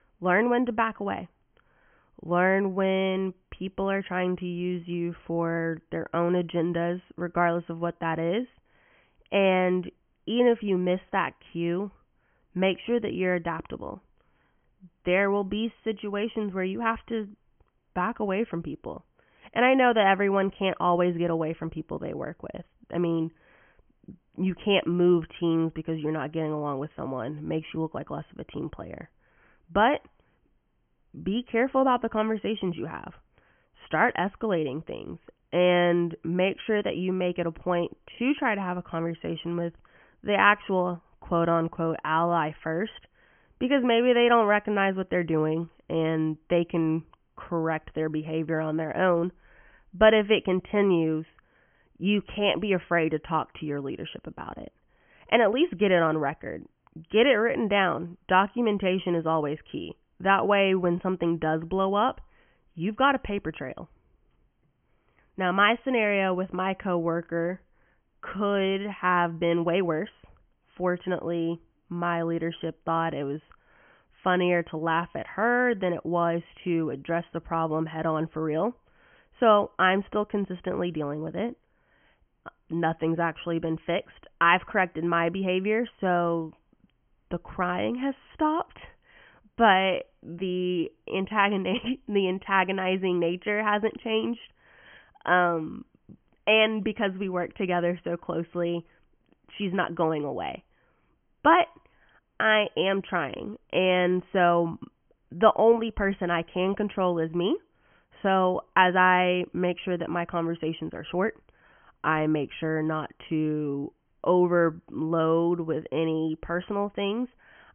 Learn when to back away. Learn when people are trying to use you for their own agendas, regardless of what that is. And even if you miss that cue, make sure that you're adaptable. There will be situations where you have to back away from people. And I know that everyone can't always get away from people they work with. I mean, you can't move teams because you're not getting along with someone, it makes you look like less of a team player. But be careful about the conversations you have, start escalating things, and make sure that you make it a point to try to have a conversation with. The actual quote unquote ally first, because maybe they don't recognize what they're doing and they can correct their behavior on their own. But if it continues, you can't be afraid to talk to your leadership about it and at least get it on record. Get it written down. Documentation is always key. That way, when something does blow up, you've got a paper trail. Now, my scenario with my coworker could have been way worse. Fortunately, my leadership thought it was funnier to laugh at her than it was to address the problem head on for real. So, I'm still consistently dealing with it. Nothing's actually been fixed. I've corrected my behavior, so the crying has stopped, but the antagoni- the antagonizing nature hasn't changed. Um and because we work together so closely, she's not going away. But I am trying. And so the only person I can control is me. So as I make sure that my conversations are short, I make sure not to overload with any personal things,